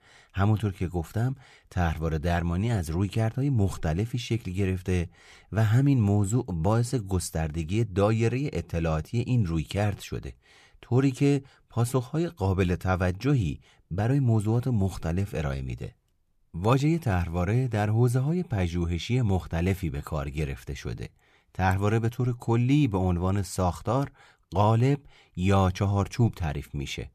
همونطور که گفتم تحوار درمانی از روی کردهای مختلفی شکل گرفته و همین موضوع باعث گستردگی دایره اطلاعاتی این روی کرد شده طوری که پاسخهای قابل توجهی برای موضوعات مختلف ارائه میده واژه تحواره در حوزه های پژوهشی مختلفی به کار گرفته شده تحواره به طور کلی به عنوان ساختار، قالب یا چهارچوب تعریف میشه